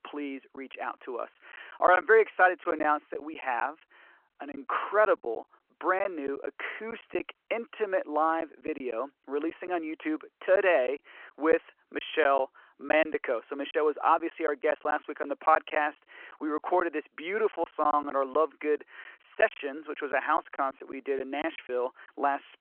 please reach out to us all right i'm very excited to announce that we have an incredible brand new acoustic intimate live video releasing on YouTube today with Michelle Mandico. So, Michelle was obviously our guest last week on the podcast. We recorded this beautiful song at our Love Good Sessions, which was a house concert we did in Nashville last